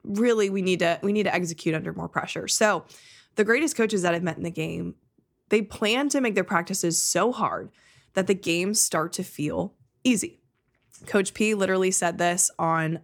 really we need to we need to execute under more pressure. So the greatest coaches that I've met in the game, they plan to make their practices so hard that the games start to feel Easy. Coach P literally said this on